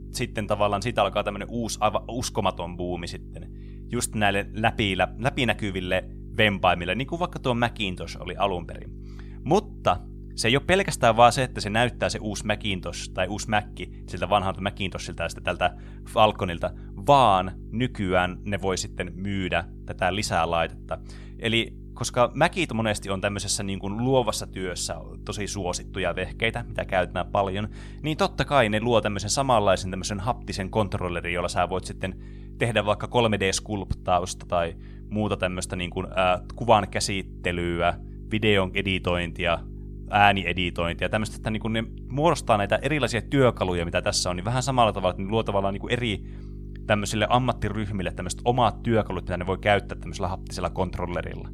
sitten tavallaan siitä alkaa tämmöinen uusi, aivan uskomaton buumi sitten just näille läpi, läpinäkyville vempaimille, niin kuin vaikka tuo mäkiintos oli alun perin. Mutta se ei ole pelkästään vaan se, että se näyttää se uusi mäkiintos tai uusi mäkki siltä vanhalta Macintoshilta ja tältä Falconilta, vaan nykyään ne voi sitten myydä tätä lisää laitetta. Eli koska Macit monesti on tämmöisessä niin kuin luovassa työssä tosi suosittuja vehkeitä, mitä käytetään paljon, niin totta kai ne luo tämmöisen samanlaisen tämmöisen haptisen kontrolleri, jolla sä voit sitten tehdä vaikka 3D-skulptausta tai muuta tämmöistä niin kuvan käsittelyä, videon editointia, äänieditointia, tämmöistä, että niin kuin ne muodostaa näitä erilaisia työkaluja, mitä tässä on, niin vähän samalla tavalla, että ne luo tavallaan niin kuin eri tämmöisille ammattiryhmille tämmöiset omat työkalut, mitä ne voi käyttää tämmöisellä haptisella kontrollerilla,